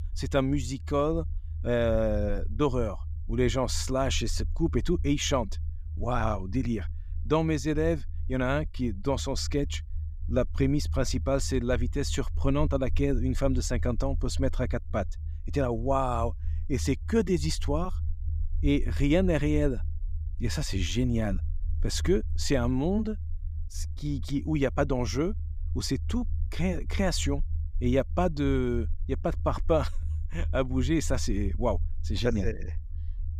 c'est un musical euh, d'horreur où les gens slash et se coupent et tout et ils chantent. Waouh, délire. Dans mes élèves, il y en a un qui dans son sketch, la prémisse principale c'est la vitesse surprenante à laquelle une femme de 50 ans peut se mettre à quatre pattes. Et tu là, waouh. Et c'est que des histoires et rien n'est réel. Et ça c'est génial parce que c'est un monde. Qui, qui où il n'y a pas d'enjeu où c'est tout création et il n'y a pas de il y a pas de, a pas de à bouger et ça c'est waouh c'est génial c'est,